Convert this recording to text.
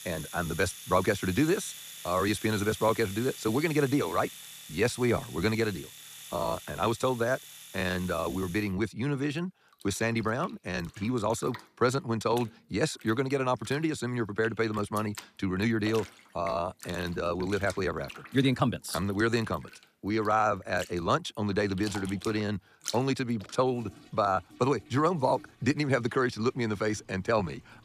and i'm the best broadcaster to do this our uh, ESPN is the best broadcaster to do that. So we're going to get a deal, right? Yes, we are. We're going to get a deal. Uh, and I was told that. And uh, we were bidding with Univision with Sandy Brown. And he was also present when told, yes, you're going to get an opportunity, assuming you're prepared to pay the most money to renew your deal. Uh, and uh, we'll live happily ever after. You're the incumbents. I'm the, we're the incumbents we arrive at a lunch on the day the bids are to be put in only to be told by by the way jerome valk didn't even have the courage to look me in the face and tell me